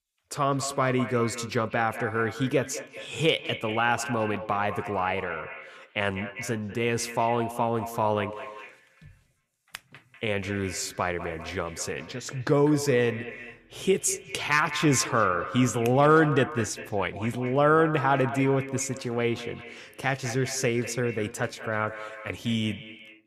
tom spidey goes to jump after her he gets hit at the last moment by the glider and zendaya's falling falling falling Andrew's Spider Man jumps in, just goes in, hits, catches her. He's learned at this point. He's learned how to deal with the situation. Catches her, saves her. They touch ground, and he